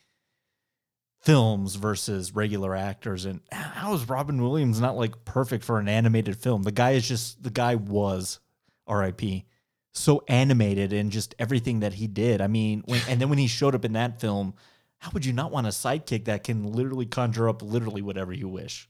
films versus regular actors and how is robin williams not like perfect for an animated film the guy is just the guy was rip so animated and just everything that he did i mean when, and then when he showed up in that film how would you not want a sidekick that can literally conjure up literally whatever you wish